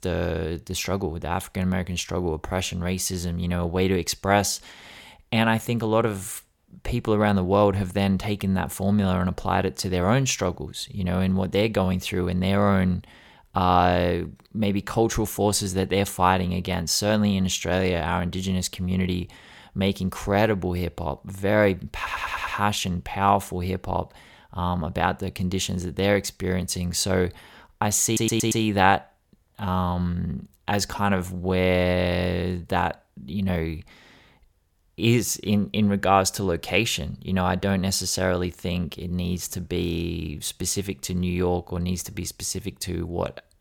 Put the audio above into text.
the, the struggle with African American struggle, oppression, racism. You know, a way to express. And I think a lot of people around the world have then taken that formula and applied it to their own struggles. You know, and what they're going through and their own uh, maybe cultural forces that they're fighting against. Certainly in Australia, our indigenous community make incredible hip-hop, very passionate, powerful hip-hop um, about the conditions that they're experiencing. So I see that um, as kind of where that you know is in in regards to location. you know, I don't necessarily think it needs to be specific to New York or needs to be specific to what